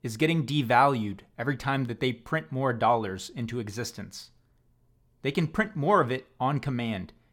is getting devalued every time that they print more dollars into existence. They can print more of it on command.